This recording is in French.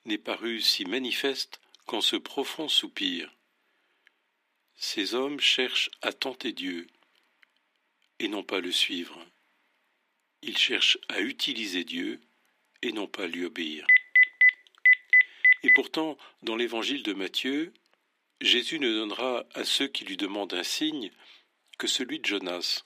n'est paru si manifeste qu'en ce profond soupir. Ces hommes cherchent à tenter Dieu, et non pas le suivre. Ils cherchent à utiliser Dieu, et non pas lui obéir. Et pourtant, dans l'évangile de Matthieu, Jésus ne donnera à ceux qui lui demandent un signe que celui de Jonas.